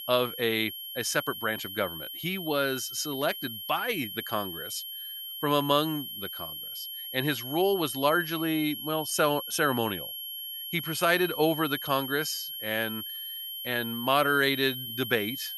of a, a separate branch of government. He was selected by the Congress from among the Congress, and his role was largely, well, ce- ceremonial. He presided over the Congress and, and moderated debate.